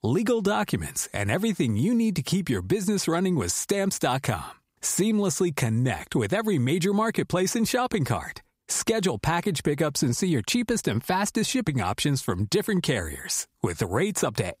legal documents, and everything you need to keep your business running with stamps.com. Seamlessly connect with every major marketplace and shopping cart. Schedule package pickups and see your cheapest and fastest shipping options from different carriers. With rates up to